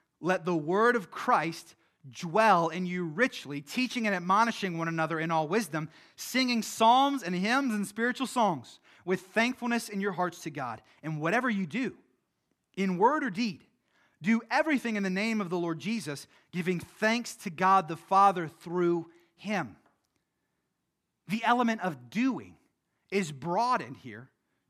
Let the word of Christ Dwell in you richly, teaching and admonishing one another in all wisdom, singing psalms and hymns and spiritual songs with thankfulness in your hearts to God. And whatever you do, in word or deed, do everything in the name of the Lord Jesus, giving thanks to God the Father through Him. The element of doing is broadened here